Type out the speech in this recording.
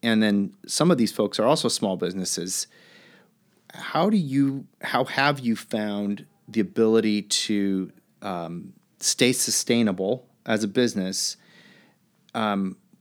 and then some of these folks are also small businesses how do you how have you found the ability to um, stay sustainable as a business um,